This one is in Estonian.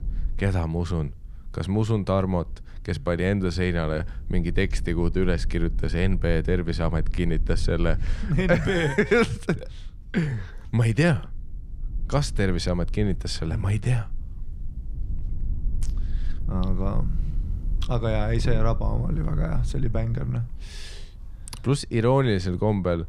, keda ma usun , kas ma usun Tarmot , kes pani enda seinale mingi teksti , kuhu ta üles kirjutas NB terviseamet kinnitas selle . ma ei tea , kas terviseamet kinnitas selle , ma ei tea . aga , aga ja ei see mm. raba oli väga hea , see oli bängarne  pluss iroonilisel kombel